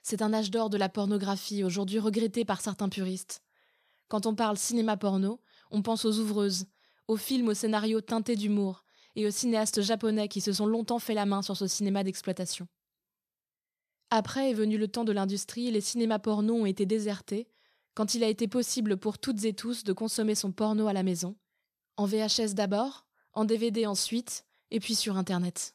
C'est un âge d'or de la pornographie, aujourd'hui regretté par certains puristes. Quand on parle cinéma porno, on pense aux ouvreuses, aux films, aux scénarios teintés d'humour, et aux cinéastes japonais qui se sont longtemps fait la main sur ce cinéma d'exploitation. Après est venu le temps de l'industrie, les cinémas porno ont été désertés, quand il a été possible pour toutes et tous de consommer son porno à la maison, en VHS d'abord, en DVD ensuite, et puis sur Internet.